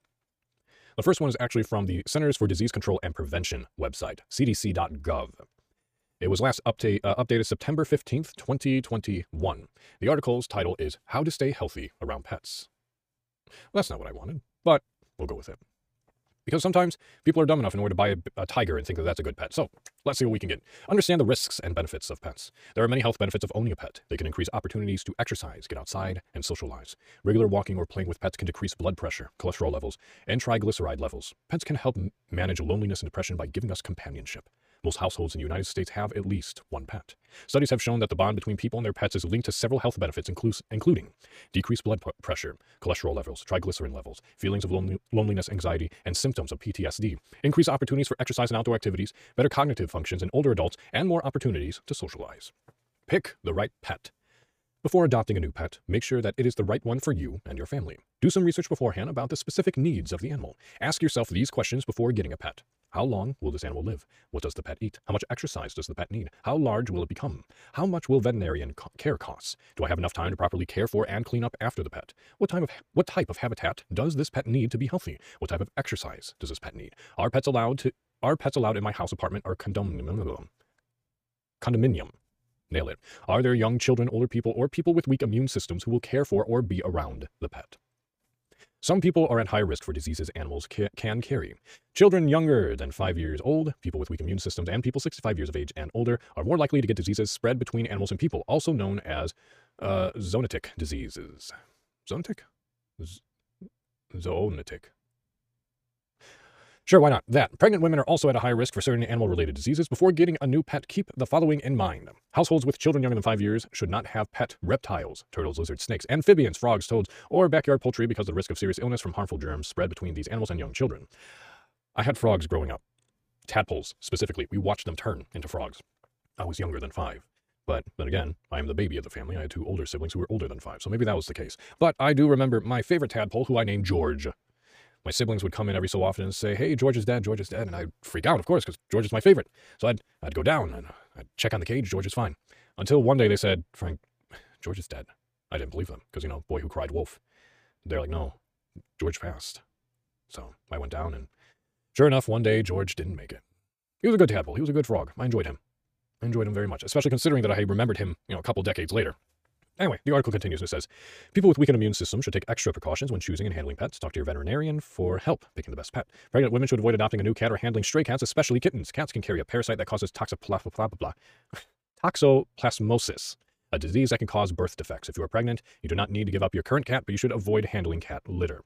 The first one is actually from the Centers for Disease Control and Prevention website, cdc.gov. It was last up to, uh, updated September 15th, 2021. The article's title is How to Stay Healthy Around Pets. Well, that's not what I wanted, but we'll go with it. Because sometimes people are dumb enough in order to buy a, a tiger and think that that's a good pet. So let's see what we can get. Understand the risks and benefits of pets. There are many health benefits of owning a pet. They can increase opportunities to exercise, get outside, and socialize. Regular walking or playing with pets can decrease blood pressure, cholesterol levels, and triglyceride levels. Pets can help m- manage loneliness and depression by giving us companionship. Most households in the United States have at least one pet. Studies have shown that the bond between people and their pets is linked to several health benefits, incl- including decreased blood pr- pressure, cholesterol levels, triglycerin levels, feelings of lonely- loneliness, anxiety, and symptoms of PTSD. Increase opportunities for exercise and outdoor activities, better cognitive functions in older adults, and more opportunities to socialize. Pick the right pet. Before adopting a new pet, make sure that it is the right one for you and your family. Do some research beforehand about the specific needs of the animal. Ask yourself these questions before getting a pet. How long will this animal live? What does the pet eat? How much exercise does the pet need? How large will it become? How much will veterinarian co- care cost? Do I have enough time to properly care for and clean up after the pet? What time of, ha- what type of habitat does this pet need to be healthy? What type of exercise does this pet need? Are pets allowed to, are pets allowed in my house, apartment, or condominium? Condominium. Nailed it. Are there young children, older people, or people with weak immune systems who will care for or be around the pet? Some people are at higher risk for diseases animals ca- can carry children younger than five years old people with weak immune systems and people 65 years of age and older are more likely to get diseases spread between animals and people also known as uh, zoonotic diseases zoonotic zoonotic Sure, why not? That. Pregnant women are also at a higher risk for certain animal related diseases. Before getting a new pet, keep the following in mind households with children younger than five years should not have pet reptiles, turtles, lizards, snakes, amphibians, frogs, toads, or backyard poultry because of the risk of serious illness from harmful germs spread between these animals and young children. I had frogs growing up. Tadpoles, specifically, we watched them turn into frogs. I was younger than five, but then again, I am the baby of the family. I had two older siblings who were older than five, so maybe that was the case. But I do remember my favorite tadpole who I named George. My siblings would come in every so often and say, "Hey, George is dead, George is dead," and I'd freak out, of course, because George is my favorite so i'd I'd go down and Check on the cage, George is fine. Until one day they said, Frank, George is dead. I didn't believe them, because, you know, boy who cried wolf. They're like, no, George passed. So I went down, and sure enough, one day George didn't make it. He was a good tadpole. He was a good frog. I enjoyed him. I enjoyed him very much, especially considering that I remembered him you know a couple decades later anyway the article continues and it says people with weakened immune systems should take extra precautions when choosing and handling pets talk to your veterinarian for help picking the best pet pregnant women should avoid adopting a new cat or handling stray cats especially kittens cats can carry a parasite that causes toxoplasmosis a disease that can cause birth defects if you are pregnant you do not need to give up your current cat but you should avoid handling cat litter